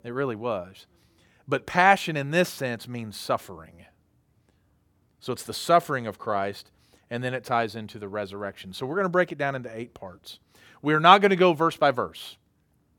It really was. But passion in this sense means suffering. So it's the suffering of Christ, and then it ties into the resurrection. So we're going to break it down into eight parts. We're not going to go verse by verse.